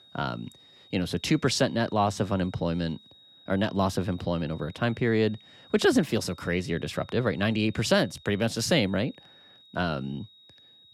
you know, so 2% net loss of unemployment, our net loss of employment over a time period, which doesn't feel so crazy or disruptive, right? 98% is pretty much the same, right? Um,